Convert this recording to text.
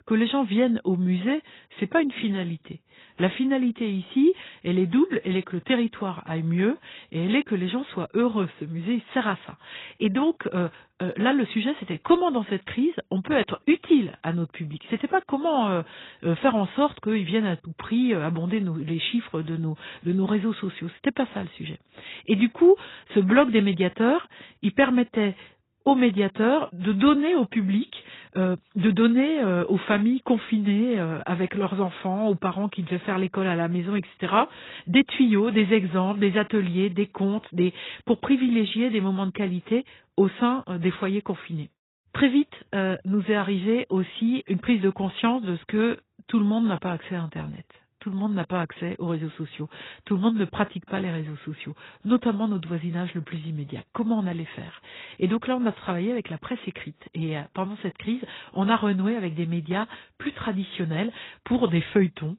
que les gens viennent au musée, c'est pas une finalité. La finalité ici, elle est double. Elle Que le territoire aille mieux et elle est que les gens soient heureux. Ce musée sert à ça. Et donc euh, là, le sujet c'était comment, dans cette crise, on peut être utile à notre public. C'était pas comment euh, faire en sorte qu'ils viennent à tout prix abonder les chiffres de nos nos réseaux sociaux. C'était pas ça le sujet. Et du coup, ce blog des médiateurs il permettait aux médiateurs de donner au public, euh, de donner euh, aux familles confinées euh, avec leurs enfants, aux parents qui devaient faire l'école à la maison, etc., des tuyaux, des exemples, des ateliers, des comptes, des... pour privilégier des moments de qualité au sein euh, des foyers confinés. Très vite, euh, nous est arrivée aussi une prise de conscience de ce que tout le monde n'a pas accès à Internet tout le monde n'a pas accès aux réseaux sociaux, tout le monde ne pratique pas les réseaux sociaux, notamment notre voisinage le plus immédiat. Comment on allait faire Et donc là on a travaillé avec la presse écrite et pendant cette crise, on a renoué avec des médias plus traditionnels pour des feuilletons